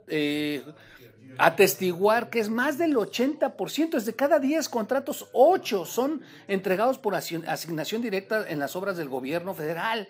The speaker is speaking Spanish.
eh, atestiguar que es más del 80%, es de cada 10 contratos, 8 son entregados por asign- asignación directa en las obras del gobierno federal.